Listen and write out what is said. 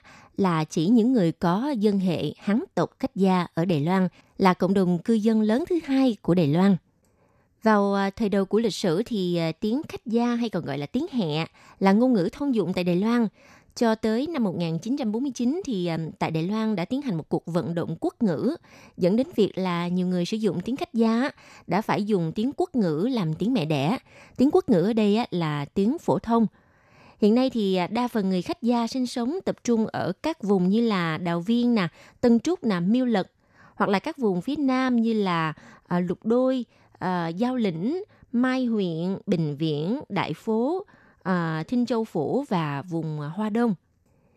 là chỉ những người có dân hệ hắn tộc khách gia ở Đài Loan, là cộng đồng cư dân lớn thứ hai của Đài Loan. Vào thời đầu của lịch sử thì tiếng khách gia hay còn gọi là tiếng hẹ là ngôn ngữ thông dụng tại Đài Loan. Cho tới năm 1949 thì tại Đài Loan đã tiến hành một cuộc vận động quốc ngữ dẫn đến việc là nhiều người sử dụng tiếng khách gia đã phải dùng tiếng quốc ngữ làm tiếng mẹ đẻ. Tiếng quốc ngữ ở đây là tiếng phổ thông. Hiện nay thì đa phần người khách gia sinh sống tập trung ở các vùng như là Đào Viên, Tân Trúc, Miêu Lật hoặc là các vùng phía Nam như là Lục Đôi, Uh, giao lĩnh mai huyện bình viễn đại phố uh, Thinh châu phủ và vùng uh, hoa đông